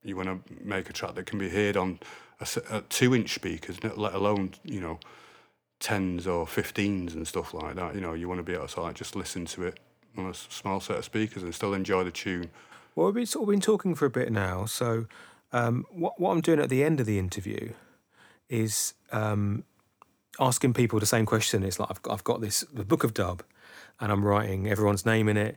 you want to make a track that can be heard on a, a two inch speakers let alone you know tens or 15s and stuff like that you know you want to be able to sort of, like, just listen to it on A small set of speakers and still enjoy the tune. Well, we've been sort of been talking for a bit now. So, um, what, what I'm doing at the end of the interview is um, asking people the same question. It's like I've, I've got this the book of dub, and I'm writing everyone's name in it.